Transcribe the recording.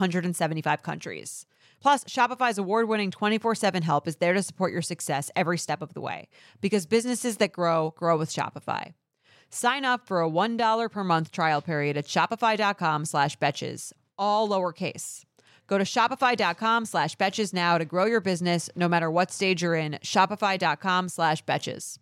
and seventy five countries. Plus, Shopify's award-winning 24-7 help is there to support your success every step of the way. Because businesses that grow grow with Shopify. Sign up for a $1 per month trial period at Shopify.com slash Betches. All lowercase. Go to Shopify.com slash Betches now to grow your business no matter what stage you're in. Shopify.com slash Betches.